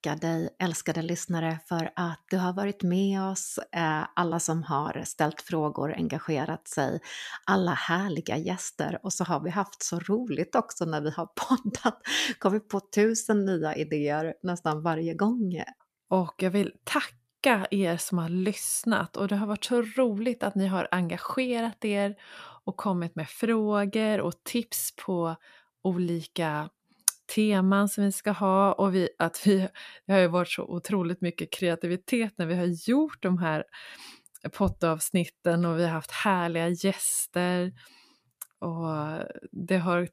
dig, älskade lyssnare, för att du har varit med oss, alla som har ställt frågor, engagerat sig, alla härliga gäster och så har vi haft så roligt också när vi har poddat, kommit på tusen nya idéer nästan varje gång. Och jag vill tacka er som har lyssnat och det har varit så roligt att ni har engagerat er och kommit med frågor och tips på olika teman som vi ska ha och vi, att vi, vi har ju varit så otroligt mycket kreativitet när vi har gjort de här poddavsnitten och vi har haft härliga gäster och det har